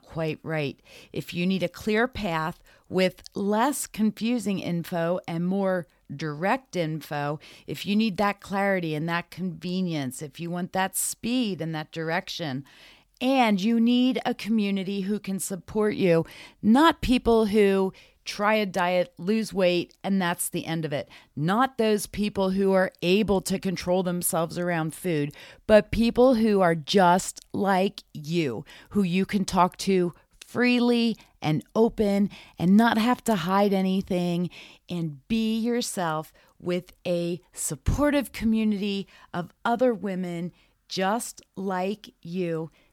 quite right. If you need a clear path with less confusing info and more direct info, if you need that clarity and that convenience, if you want that speed and that direction, and you need a community who can support you, not people who try a diet, lose weight, and that's the end of it, not those people who are able to control themselves around food, but people who are just like you, who you can talk to freely. And open and not have to hide anything, and be yourself with a supportive community of other women just like you,